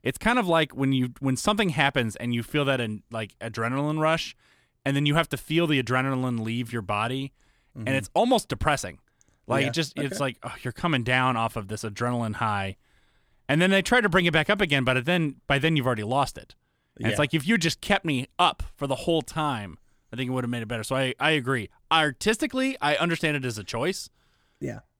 it's kind of like when you when something happens and you feel that in like adrenaline rush and then you have to feel the adrenaline leave your body mm-hmm. and it's almost depressing like yeah. it just okay. it's like oh, you're coming down off of this adrenaline high and then they try to bring it back up again but then by then you've already lost it yeah. it's like if you just kept me up for the whole time I think it would have made it better so I, I agree Artistically, I understand it as a choice, yeah,